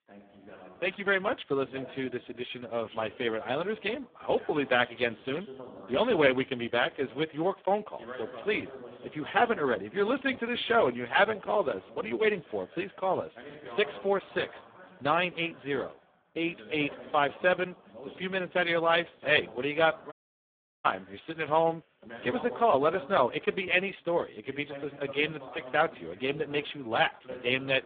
Thank you very much for listening to this edition of my favorite Islanders game. I hope we'll be back again soon the only way we can be back is with york phone calls so please if you haven't already if you're listening to this show and you haven't called us what are you waiting for please call us 646-980-8857 it's a few minutes out of your life hey what do you got right time you're sitting at home give us a call let us know it could be any story it could be just a, a game that sticks out to you a game that makes you laugh a game that